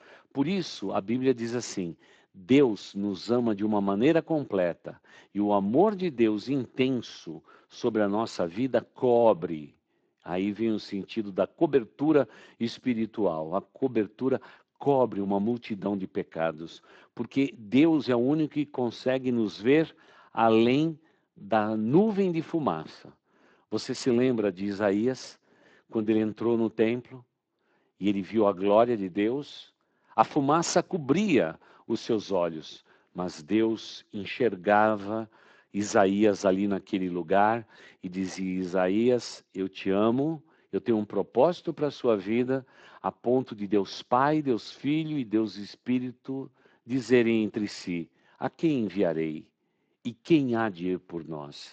Por isso a Bíblia diz assim: Deus nos ama de uma maneira completa, e o amor de Deus intenso sobre a nossa vida cobre. Aí vem o sentido da cobertura espiritual. A cobertura cobre uma multidão de pecados, porque Deus é o único que consegue nos ver além da nuvem de fumaça. Você se lembra de Isaías quando ele entrou no templo e ele viu a glória de Deus? A fumaça cobria os seus olhos, mas Deus enxergava Isaías ali naquele lugar e dizia: Isaías, eu te amo, eu tenho um propósito para a sua vida, a ponto de Deus Pai, Deus Filho e Deus Espírito dizerem entre si: a quem enviarei e quem há de ir por nós?